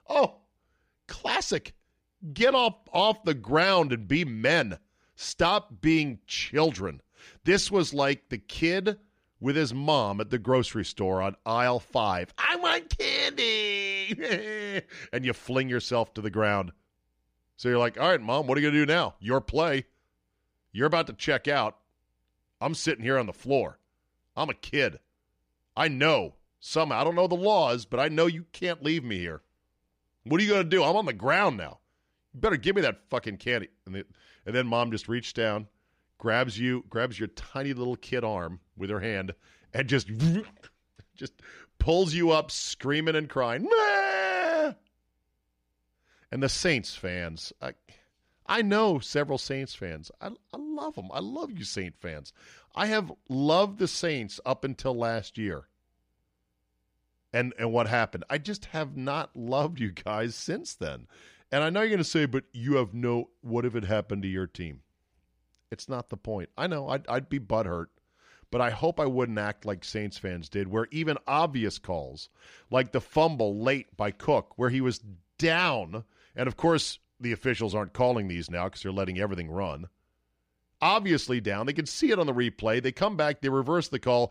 Oh, classic. get off off the ground and be men. Stop being children. This was like the kid. With his mom at the grocery store on aisle five, I want candy. and you fling yourself to the ground. So you're like, "All right, mom, what are you gonna do now? Your play. You're about to check out. I'm sitting here on the floor. I'm a kid. I know some. I don't know the laws, but I know you can't leave me here. What are you gonna do? I'm on the ground now. You better give me that fucking candy. And, the, and then mom just reached down grabs you grabs your tiny little kid arm with her hand and just vroom, just pulls you up screaming and crying and the saints fans i i know several saints fans I, I love them i love you saint fans i have loved the saints up until last year and and what happened i just have not loved you guys since then and i know you're gonna say but you have no what if it happened to your team it's not the point. I know I'd, I'd be butthurt, but I hope I wouldn't act like Saints fans did, where even obvious calls, like the fumble late by Cook, where he was down, and of course the officials aren't calling these now because they're letting everything run, obviously down. They can see it on the replay. They come back, they reverse the call,